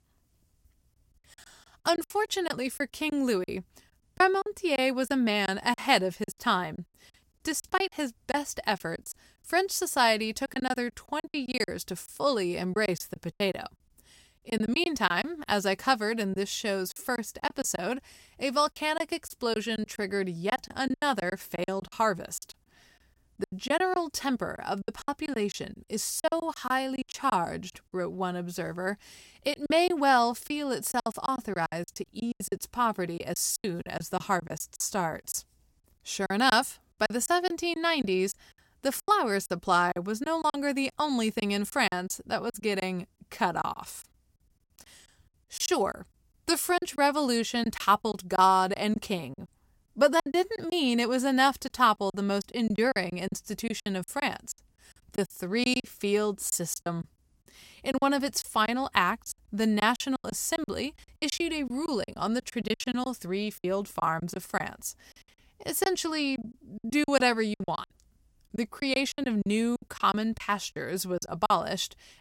Unfortunately for King Louis, Parmentier was a man ahead of his time. Despite his best efforts, French society took another twenty years to fully embrace the potato. In the meantime, as I covered in this show's first episode, a volcanic explosion triggered yet another failed harvest. The general temper of the population is so highly charged, wrote one observer, it may well feel itself authorized to ease its poverty as soon as the harvest starts. Sure enough, by the 1790s, the flour supply was no longer the only thing in France that was getting cut off. Sure, the French Revolution toppled God and King, but that didn't mean it was enough to topple the most enduring institution of France, the three field system. In one of its final acts, the National Assembly issued a ruling on the traditional three field farms of France essentially, do whatever you want. The creation of new common pastures was abolished,